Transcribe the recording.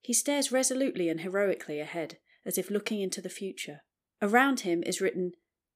He stares resolutely and heroically ahead. As if looking into the future. Around him is written,